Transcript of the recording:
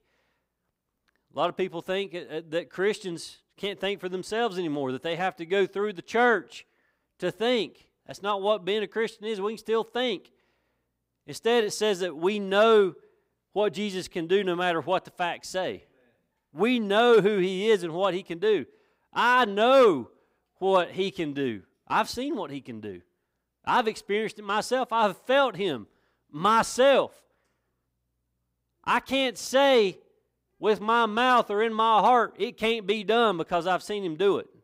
A lot of people think that Christians can't think for themselves anymore, that they have to go through the church to think. That's not what being a Christian is. We can still think. Instead, it says that we know what Jesus can do no matter what the facts say. We know who he is and what he can do. I know what he can do. I've seen what he can do. I've experienced it myself. I've felt him myself. I can't say with my mouth or in my heart it can't be done because I've seen him do it